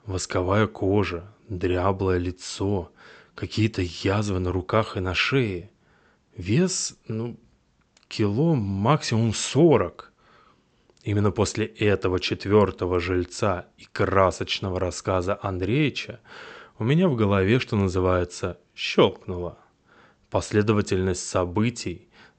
Восковая кожа, дряблое лицо, какие-то язвы на руках и на шее. Вес, ну, кило максимум сорок. Именно после этого четвертого жильца и красочного рассказа Андреича у меня в голове, что называется, щелкнуло. Последовательность событий